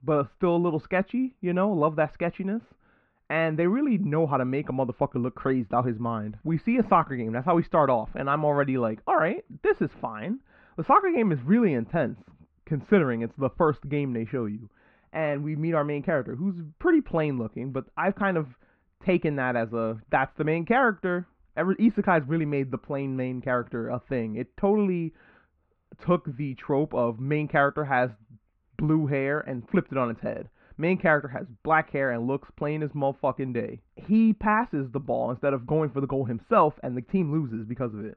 but still a little sketchy, you know? Love that sketchiness. And they really know how to make a motherfucker look crazed out his mind. We see a soccer game, that's how we start off, and I'm already like, alright, this is fine. The soccer game is really intense, considering it's the first game they show you. And we meet our main character, who's pretty plain looking, but I've kind of taken that as a that's the main character. Isekai's really made the plain main character a thing. It totally took the trope of main character has blue hair and flipped it on its head. Main character has black hair and looks plain as motherfucking day. He passes the ball instead of going for the goal himself, and the team loses because of